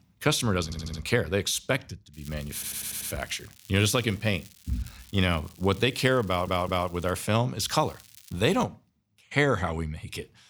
the customer doesn't care they expect it to be manufactured you know just like in paint you know what they care about with our film is color they don't Care how we make it.